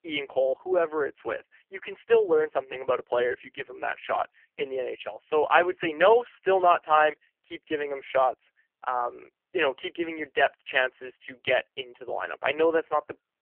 Ian Cole, whoever it's with. You can still learn something about a player if you give him that shot in the NHL. So I would say, no, still not time. Keep giving them shots. Um, you know, keep giving your depth chances to get into the lineup. I know that's not the